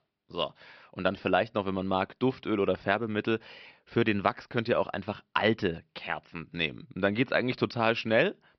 So, und dann vielleicht noch, wenn man mag, Duftöl oder Färbemittel. Für den Wachs könnt ihr auch einfach alte Kerzen nehmen. Und dann geht es eigentlich total schnell.